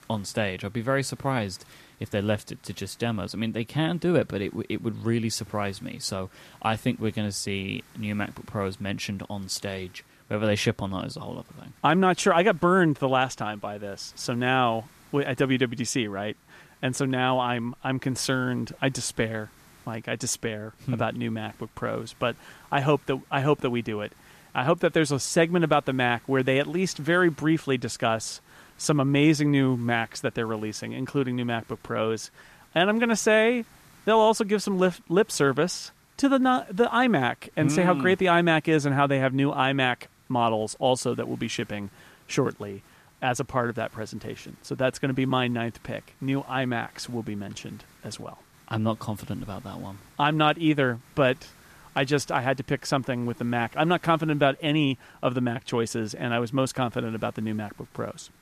On stage, I'd be very surprised if they left it to just demos. I mean, they can do it, but it w- it would really surprise me. So I think we're going to see new MacBook Pros mentioned on stage. Whether they ship on that is a whole other thing. I'm not sure. I got burned the last time by this, so now at WWDC, right? And so now I'm I'm concerned. I despair. Like I despair about hmm. new MacBook Pros, but I hope that I hope that we do it. I hope that there's a segment about the Mac where they at least very briefly discuss some amazing new Macs that they're releasing, including new MacBook Pros. And I'm going to say they'll also give some lip, lip service to the not, the iMac and hmm. say how great the iMac is and how they have new iMac models also that will be shipping shortly as a part of that presentation. So that's going to be my ninth pick. New iMacs will be mentioned as well. I'm not confident about that one. I'm not either, but I just I had to pick something with the Mac. I'm not confident about any of the Mac choices, and I was most confident about the new MacBook Pros.